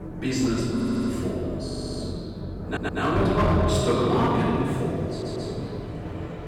business performance. Now, what about stock market performance?